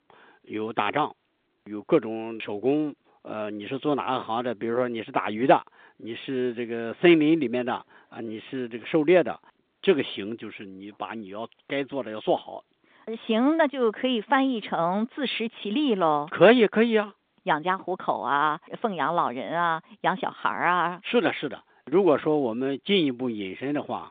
、啊，有打仗，有各种手工。呃，你是做哪个行的？比如说你是打鱼的，你是这个森林里面的啊、呃，你是这个狩猎的。这个行就是你把你要该做的要做好。行，那就可以翻译成自食其力喽。可以，可以啊。养家糊口啊，奉养老人啊，养小孩啊。是的，是的。如果说我们进一步引申的话